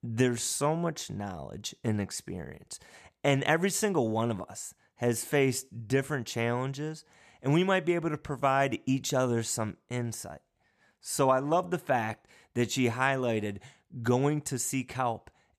there's so much knowledge and experience. And every single one of us has faced different challenges, and we might be able to provide each other some insight. So I love the fact that she highlighted going to seek help